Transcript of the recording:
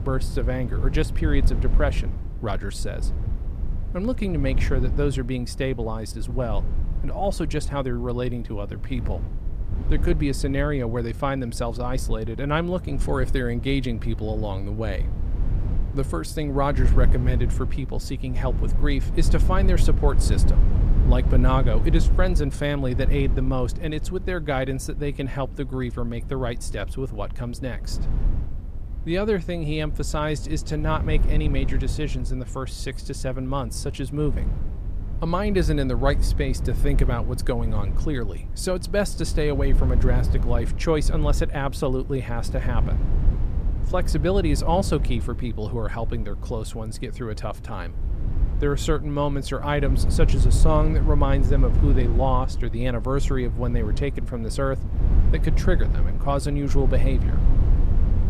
of anger or just periods of depression, Rogers says. I'm looking to make sure that those are being stabilized as well, and also just how they're relating to other people. There could be a scenario where they find themselves isolated, and I'm looking for if they're engaging people along the way. The first thing Rogers recommended for people seeking help with grief is to find their support system. Like Bonago, it is friends and family that aid the most, and it's with their guidance that they can help the griever make the right steps with what comes next. The other thing he emphasized is to not make any major decisions in the first six to seven months, such as moving. A mind isn't in the right space to think about what's going on clearly, so it's best to stay away from a drastic life choice unless it absolutely has to happen. Flexibility is also key for people who are helping their close ones get through a tough time. There are certain moments or items, such as a song that reminds them of who they lost or the anniversary of when they were taken from this earth, that could trigger them and cause unusual behavior.